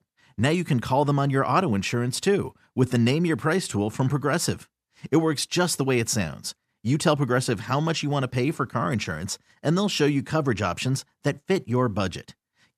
now you can call them on your auto insurance too with the name your price tool from progressive it works just the way it sounds. You tell Progressive how much you want to pay for car insurance, and they'll show you coverage options that fit your budget.